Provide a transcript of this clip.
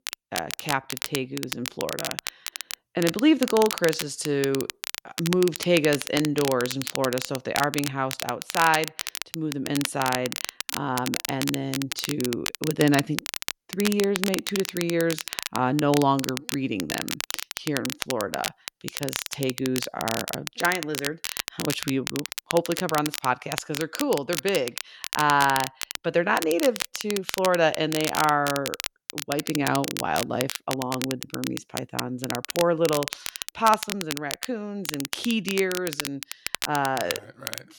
uh, captive tegus in Florida, and I believe the goal, Chris, is to. Move tegus indoors in Florida. So if they are being housed outside, to move them inside, um, and then to within, I think three years, maybe two to three years, uh, no longer breeding them here in Florida because tegus are a giant lizard, which we will hopefully cover on this podcast because they're cool, they're big, uh, but they're not native to Florida, and they are. Wiping out wildlife along with the Burmese pythons and our poor little possums and raccoons and key deers and uh right, right.